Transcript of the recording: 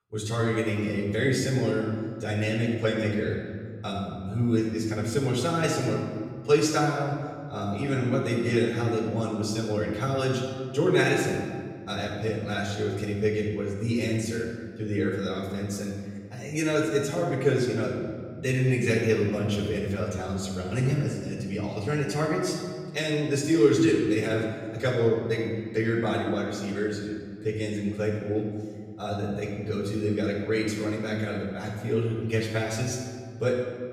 was targeting a very similar dynamic playmaker um, who is kind of similar size, similar play style. Uh, even what they did and how they won was similar in college. Jordan Addison uh, at Pitt last year with Kenny Pickett was the answer through the air for the offense. And, uh, you know, it's, it's hard because, you know, they didn't exactly have a bunch of NFL talent surrounding him as, uh, to be alternate targets. And the Steelers do. They have a couple of big, bigger body wide receivers and pick-ins in Claypool uh, that they can go to. They've got a great running back out of the backfield who can catch passes. But.